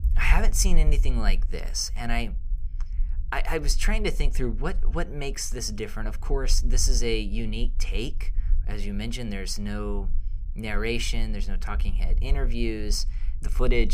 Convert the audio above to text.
I haven't seen anything like this and I I, I was trying to think through what, what makes this different. of course, this is a unique take. as you mentioned, there's no narration. there's no talking head interviews. the